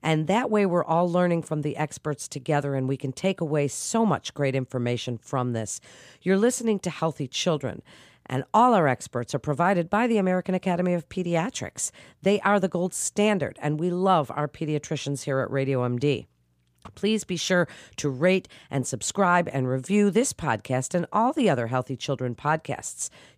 And that way, we're all learning from the experts together and we can take away so much great information from this. You're listening to Healthy Children, and all our experts are provided by the American Academy of Pediatrics. They are the gold standard, and we love our pediatricians here at Radio MD. Please be sure to rate and subscribe and review this podcast and all the other Healthy Children podcasts.